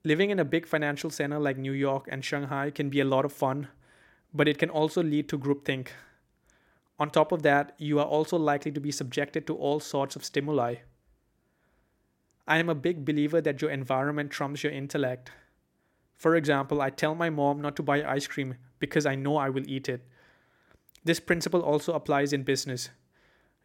Living in a big financial center like New York and Shanghai can be a lot of fun. But it can also lead to groupthink. On top of that, you are also likely to be subjected to all sorts of stimuli. I am a big believer that your environment trumps your intellect. For example, I tell my mom not to buy ice cream because I know I will eat it. This principle also applies in business.